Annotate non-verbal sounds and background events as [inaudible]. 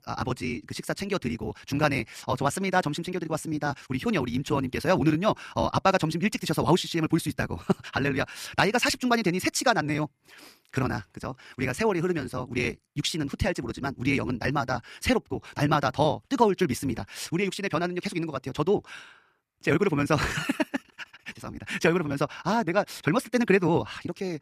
아, 버지그 식사 챙겨드리고, 중간에, 어, 저 왔습니다. 점심 챙겨드리고 왔습니다. 우리 효녀, 우리 임추원님께서요, 오늘은요, 어, 아빠가 점심 일찍 드셔서 와우 c c m 을볼수 있다고. [laughs] 할렐루야. 나이가 40 중반이 되니 새치가 났네요. 그러나, 그죠? 우리가 세월이 흐르면서 우리의 육신은 후퇴할지 모르지만 우리의 영은 날마다 새롭고 날마다 더 뜨거울 줄 믿습니다. 우리의 육신의 변화는요, 계속 있는 것 같아요. 저도 제 얼굴을 보면서. [laughs] 합니다. 제 얼굴을 보면서 아 내가 젊었을 때는 그래도 아, 이렇게